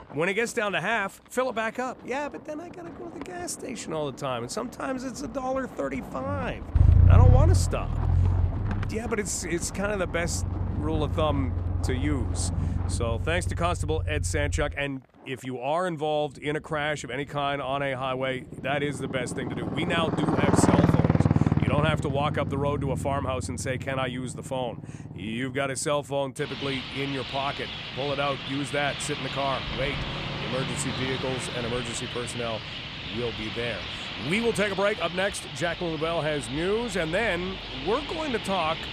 when it gets down to half, fill it back up. Yeah, but then I gotta go to the gas station all the time, and sometimes it's a dollar thirty-five. I don't want to stop. Yeah, but it's it's kind of the best rule of thumb to use. So thanks to Constable Ed Sanchuk. and. If you are involved in a crash of any kind on a highway, that is the best thing to do. We now do have cell phones. You don't have to walk up the road to a farmhouse and say, Can I use the phone? You've got a cell phone typically in your pocket. Pull it out, use that, sit in the car, wait. The emergency vehicles and emergency personnel will be there. We will take a break. Up next, Jacqueline LaBelle has news. And then we're going to talk